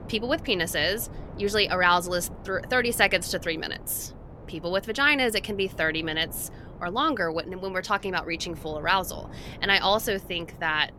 people with penises usually arousal is thirty seconds to three minutes. People with vaginas, it can be thirty minutes or longer when when we're talking about reaching full arousal. And I also think that